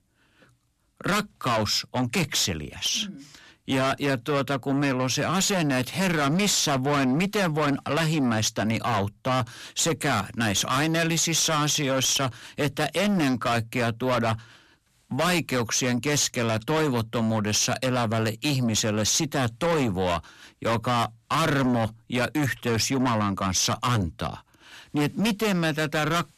Rakkaus on kekseliäs. Mm. Ja, ja tuota, kun meillä on se asenne, että Herra, missä voin, miten voin lähimmäistäni auttaa sekä näissä aineellisissa asioissa että ennen kaikkea tuoda, vaikeuksien keskellä toivottomuudessa elävälle ihmiselle sitä toivoa, joka armo ja yhteys Jumalan kanssa antaa. Niin että miten mä tätä